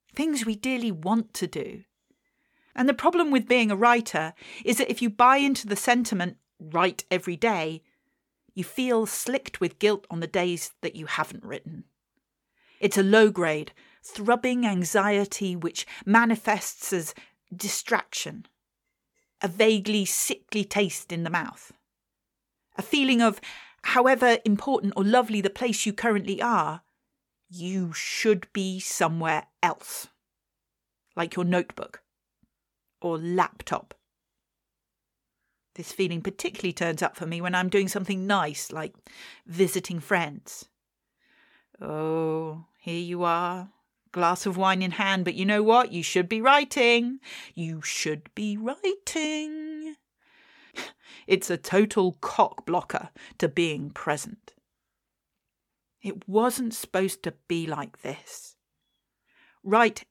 Things we dearly want to do. And the problem with being a writer is that if you buy into the sentiment, write every day, you feel slicked with guilt on the days that you haven't written. It's a low grade, throbbing anxiety which manifests as distraction, a vaguely sickly taste in the mouth. A feeling of however important or lovely the place you currently are, you should be somewhere else. Like your notebook or laptop. This feeling particularly turns up for me when I'm doing something nice, like visiting friends. Oh, here you are. Glass of wine in hand, but you know what? You should be writing. You should be writing it's a total cock-blocker to being present it wasn't supposed to be like this write